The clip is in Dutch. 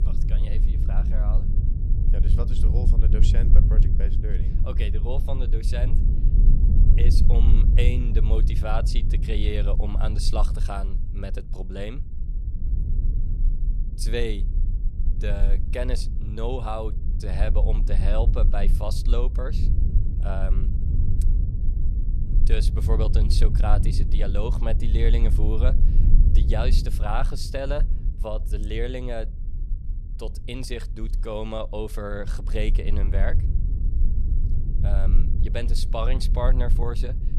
wacht, kan je even je vraag herhalen? Ja, dus wat is de rol van de docent bij Project Based Learning? Oké, okay, de rol van de docent is om één, de motivatie te creëren om aan de slag te gaan met het probleem. Twee, de kennis-know-how te hebben om te helpen bij vastlopers. Um, dus bijvoorbeeld een Socratische dialoog met die leerlingen voeren, de juiste vragen stellen, wat de leerlingen tot inzicht doet komen over gebreken in hun werk. Um, je bent een sparringspartner voor ze,